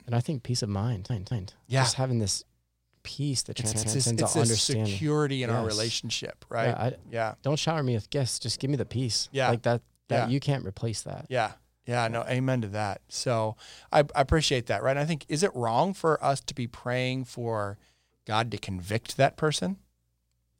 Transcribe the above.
And I think peace of mind. Yeah. Just having this. Peace that it's transcends a, it's our understanding. Security in yes. our relationship, right? Yeah, I, yeah. Don't shower me with guests. Just give me the peace. Yeah. Like that. that yeah. You can't replace that. Yeah. Yeah. No. Amen to that. So I, I appreciate that, right? And I think is it wrong for us to be praying for God to convict that person?